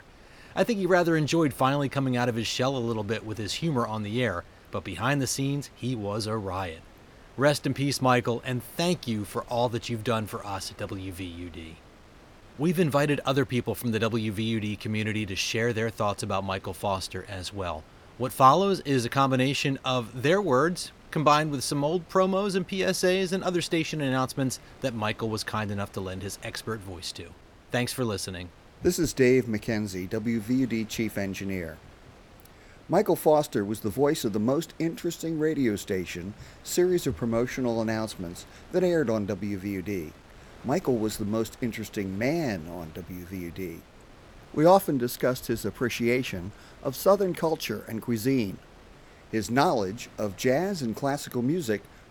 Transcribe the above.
I think he rather enjoyed finally coming out of his shell a little bit with his humor on the air, but behind the scenes, he was a riot. Rest in peace, Michael, and thank you for all that you've done for us at WVUD. We've invited other people from the WVUD community to share their thoughts about Michael Foster as well. What follows is a combination of their words combined with some old promos and PSAs and other station announcements that Michael was kind enough to lend his expert voice to. Thanks for listening. This is Dave McKenzie, WVUD chief engineer. Michael Foster was the voice of the most interesting radio station series of promotional announcements that aired on WVUD. Michael was the most interesting man on WVUD. We often discussed his appreciation of Southern culture and cuisine. His knowledge of jazz and classical music